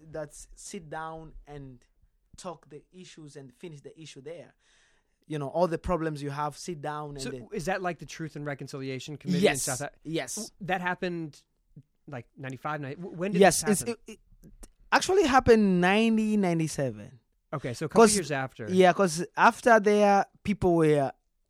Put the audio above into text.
sit down and talk the issues and finish the issue there you know, all the problems you have, sit down. and so then, is that like the Truth and Reconciliation Committee? Yes, in South yes. I, that happened like 95, 90, when did Yes, happen? It, it actually happened 1997. Okay, so a couple Cause, years after. Yeah, because after there, people were